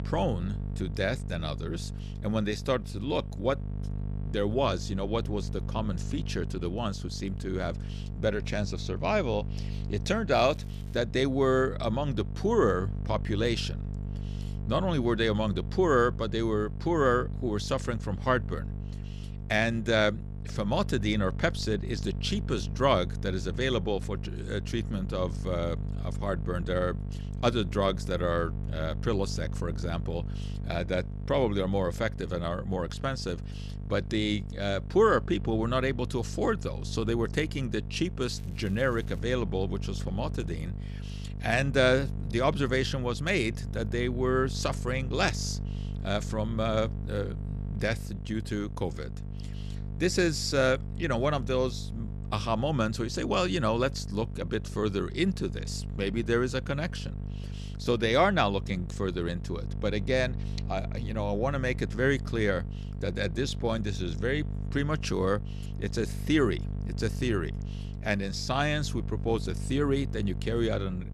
prone to death than others and when they started to look what there was you know what was the common feature to the ones who seemed to have better chance of survival it turned out that they were among the poorer population not only were they among the poorer, but they were poorer who were suffering from heartburn. And uh, famotidine or Pepsid is the cheapest drug that is available for t- uh, treatment of, uh, of heartburn. There are other drugs that are, uh, Prilosec, for example, uh, that probably are more effective and are more expensive. But the uh, poorer people were not able to afford those. So they were taking the cheapest generic available, which was famotidine and uh, the observation was made that they were suffering less uh, from uh, uh, death due to covid this is uh, you know one of those aha moments where you say well you know let's look a bit further into this maybe there is a connection so they are now looking further into it but again I, you know i want to make it very clear that at this point this is very premature it's a theory it's a theory and in science we propose a theory then you carry out an